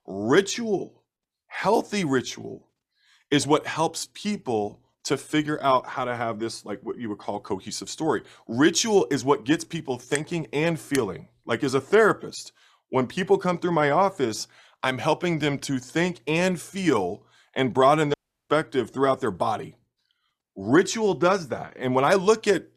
ritual healthy ritual is what helps people to figure out how to have this like what you would call cohesive story. Ritual is what gets people thinking and feeling. Like as a therapist, when people come through my office, I'm helping them to think and feel and broaden their perspective throughout their body. Ritual does that. And when I look at